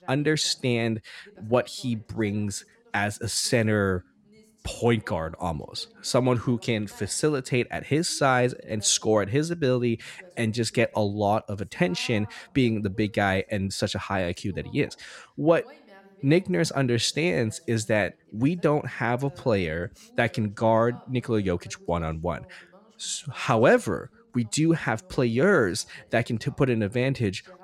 understand what he brings as a center point guard almost. Someone who can facilitate at his size and score at his ability and just get a lot of attention being the big guy and such a high IQ that he is. What Nick Nurse understands is that we don't have a player that can guard Nikola Jokic one on so, one. However, we do have players that can t- put an advantage